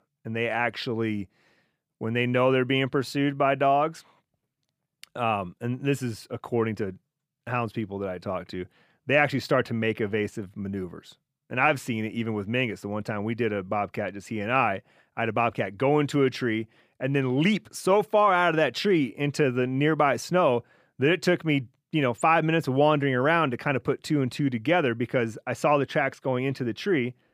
and they actually when they know they're being pursued by dogs um, and this is according to hounds people that i talk to they actually start to make evasive maneuvers and i've seen it even with mangus the one time we did a bobcat just he and i i had a bobcat go into a tree and then leap so far out of that tree into the nearby snow that it took me you know five minutes of wandering around to kind of put two and two together because i saw the tracks going into the tree